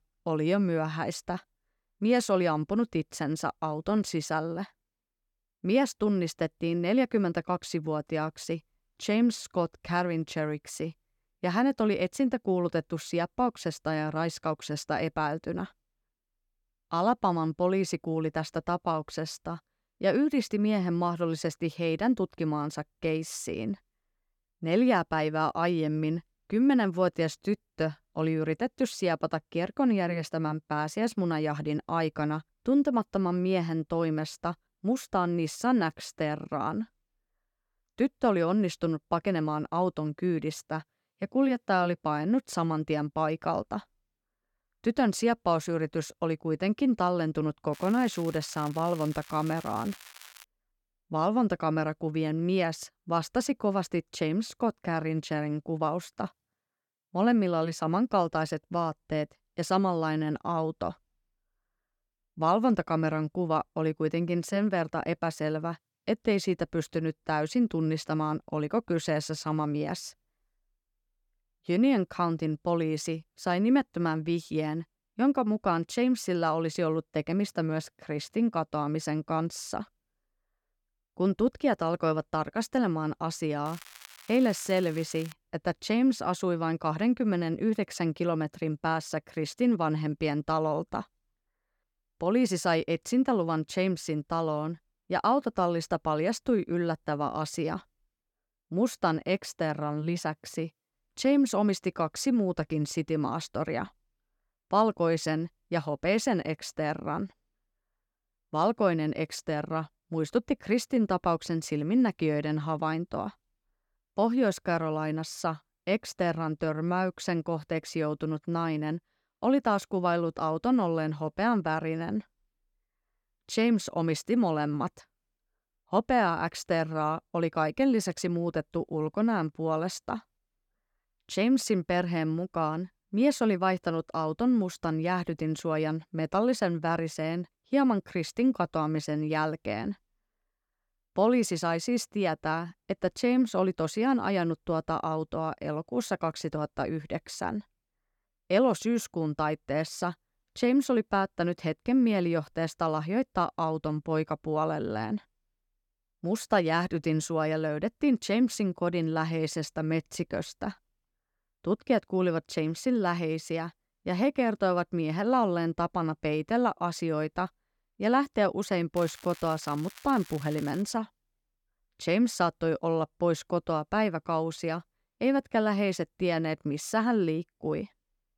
oli jo myöhäistä. Mies oli ampunut itsensä auton sisälle. Mies tunnistettiin 42-vuotiaaksi James Scott Karin Cheriksi, ja hänet oli etsintä kuulutettu sieppauksesta ja raiskauksesta epäiltynä. Alapaman poliisi kuuli tästä tapauksesta ja yhdisti miehen mahdollisesti heidän tutkimaansa keissiin. Neljää päivää aiemmin kymmenenvuotias tyttö oli yritetty siepata kirkon järjestämän pääsiäismunajahdin aikana tuntemattoman miehen toimesta mustaan nissan näksterraan. Tyttö oli onnistunut pakenemaan auton kyydistä ja kuljettaja oli paennut saman tien paikalta. Tytön sieppausyritys oli kuitenkin tallentunut kokonaisuudessaan valvontakameraan. Valvontakamerakuvien mies vastasi kovasti James Scott Carringerin kuvausta. Molemmilla oli samankaltaiset vaatteet ja samanlainen auto. Valvontakameran kuva oli kuitenkin sen verta epäselvä, ettei siitä pystynyt täysin tunnistamaan, oliko kyseessä sama mies. Union Countyn poliisi sai nimettömän vihjeen, jonka mukaan Jamesilla olisi ollut tekemistä myös Kristin katoamisen kanssa. Kun tutkijat alkoivat tarkastelemaan asiaa, heille selvisi, että James asui vain 29 kilometrin päässä Kristin vanhempien talolta. Poliisi sai etsintäluvan Jamesin taloon ja autotallista paljastui yllättävä asia. Mustan eksterran lisäksi James omisti kaksi muutakin sitimaastoria, valkoisen ja hopeisen eksterran. Valkoinen eksterra muistutti Kristin tapauksen silminnäkijöiden havaintoa. Pohjois-Karolainassa eksterran törmäyksen kohteeksi joutunut nainen oli taas kuvaillut auton olleen hopean värinen. James omisti molemmat. Hopeaa eksterraa oli kaiken lisäksi muutettu ulkonään puolesta. Jamesin perheen mukaan mies oli vaihtanut auton mustan jäähdytinsuojan metallisen väriseen hieman kristin katoamisen jälkeen. Poliisi sai siis tietää, että James oli tosiaan ajanut tuota autoa elokuussa 2009. Elo syyskuun taitteessa James oli päättänyt hetken mielijohteesta lahjoittaa auton poikapuolelleen. Musta jäähdytinsuoja löydettiin Jamesin kodin läheisestä metsiköstä. Tutkijat kuulivat Jamesin läheisiä ja he kertoivat miehellä olleen tapana peitellä asioita ja lähteä usein pois kotoa sammuttaen puhelimensa. James saattoi olla pois kotoa päiväkausia, eivätkä läheiset tienneet missä hän liikkui.